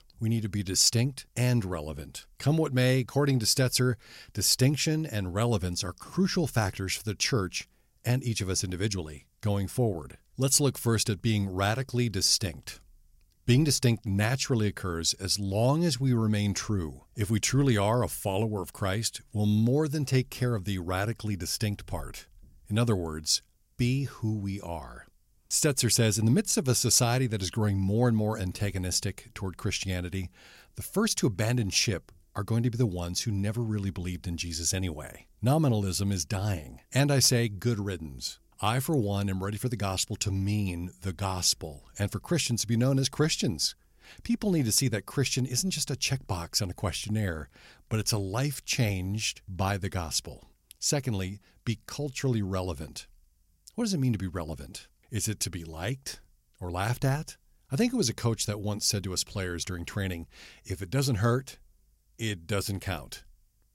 We need to be distinct and relevant. Come what may, according to Stetzer, distinction and relevance are crucial factors for the church and each of us individually going forward. Let's look first at being radically distinct. Being distinct naturally occurs as long as we remain true. If we truly are a follower of Christ, we'll more than take care of the radically distinct part. In other words, Be who we are. Stetzer says In the midst of a society that is growing more and more antagonistic toward Christianity, the first to abandon ship are going to be the ones who never really believed in Jesus anyway. Nominalism is dying. And I say, good riddance. I, for one, am ready for the gospel to mean the gospel, and for Christians to be known as Christians. People need to see that Christian isn't just a checkbox on a questionnaire, but it's a life changed by the gospel. Secondly, be culturally relevant what does it mean to be relevant is it to be liked or laughed at i think it was a coach that once said to us players during training if it doesn't hurt it doesn't count